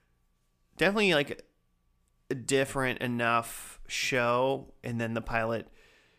definitely like a different enough show. And then the pilot